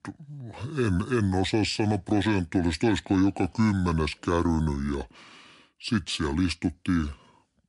en, en osaa sanoa prosentuaalisesti, olisiko joka kymmenes kärrynyt ja sitten siellä istuttiin